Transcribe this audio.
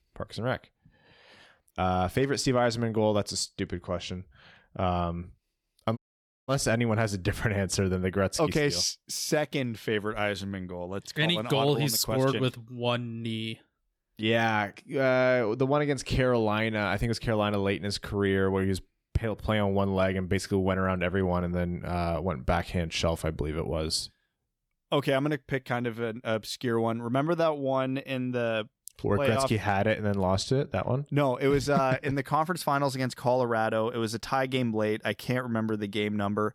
Parks and Rec. Uh, favorite Steve Eisenman goal? That's a stupid question. Um, unless anyone has a different answer than the Gretzky okay, steal. Okay. S- second favorite Eisenman goal. Let's go. Any an goal, goal he scored question. with one knee. Yeah. Uh, the one against Carolina, I think it was Carolina late in his career where he was play on one leg and basically went around everyone and then uh went backhand shelf i believe it was okay i'm gonna pick kind of an obscure one remember that one in the where Gretzky had it and then lost it that one no it was uh in the conference finals against colorado it was a tie game late i can't remember the game number